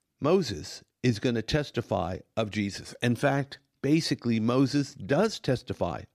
Moses is going to testify of Jesus. In fact, basically, Moses does testify